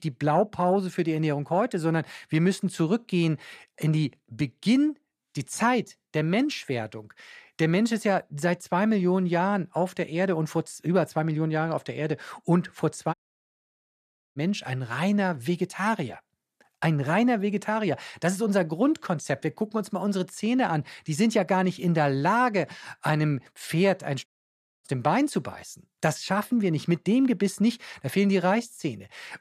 die Blaupause für die Ernährung heute, sondern wir müssen zurückgehen in die Beginn. Die Zeit der Menschwerdung. Der Mensch ist ja seit zwei Millionen Jahren auf der Erde und vor z- über zwei Millionen Jahren auf der Erde. Und vor zwei Mensch ein reiner Vegetarier ein reiner Vegetarier. Das ist unser Grundkonzept. Wir gucken uns mal unsere Zähne an. Die sind ja gar nicht in der Lage einem Pferd ein Stück aus dem Bein zu beißen. Das schaffen wir nicht mit dem Gebiss nicht. Da fehlen die Reißzähne.